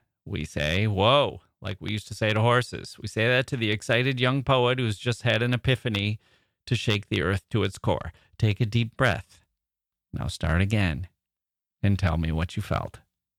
We say, whoa, like we used to say to horses. We say that to the excited young poet who's just had an epiphany to shake the earth to its core. Take a deep breath. Now start again and tell me what you felt.